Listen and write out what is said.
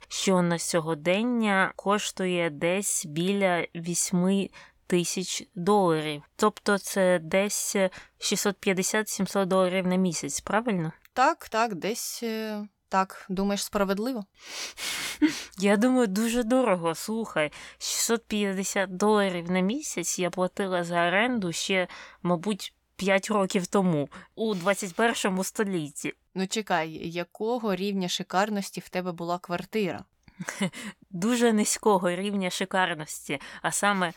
що на сьогодення коштує десь біля 8 тисяч доларів. Тобто це десь 650-700 доларів на місяць, правильно? Так, так, десь... Так, думаєш, справедливо? Я думаю, дуже дорого. Слухай, 650 доларів на місяць я платила за оренду ще, мабуть, 5 років тому, у 21 столітті. Ну чекай, якого рівня шикарності в тебе була квартира? Дуже низького рівня шикарності, а саме